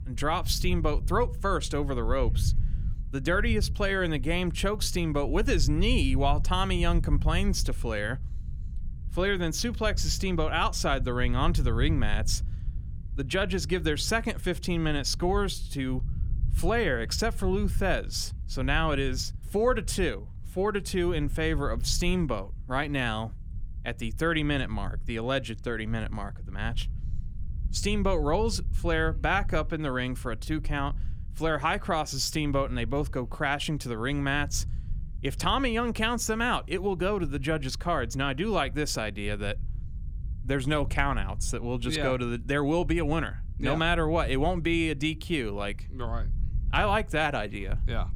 and drops Steamboat throat first over the ropes the dirtiest player in the game chokes steamboat with his knee while tommy young complains to flair flair then suplexes steamboat outside the ring onto the ring mats the judges give their second 15 minute scores to flair except for lou thez so now it is four to two four to two in favor of steamboat right now at the thirty minute mark the alleged thirty minute mark of the match steamboat rolls flair back up in the ring for a two count Flair High crosses Steamboat and they both go crashing to the ring mats. If Tommy Young counts them out, it will go to the judge's cards. Now I do like this idea that there's no countouts, that we'll just yeah. go to the there will be a winner. Yeah. No matter what. It won't be a DQ. Like right. I like that idea. Yeah.